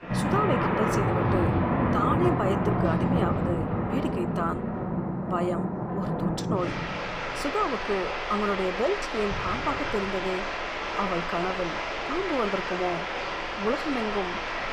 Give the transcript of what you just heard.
சுதாவை கிண்டல் செய்துவிட்டு தானே பயத்துக்கு அடிமையாவது வேடிக்கைத்தான் பயம் ஒரு தொற்று நோய் சுதாவுக்கு அவனுடைய பெல்ட் ஏன் பாம்பாக தெரிந்தது அவள் கனவில் பாம்பு வந்திருக்குமோ உலகமெங்கும்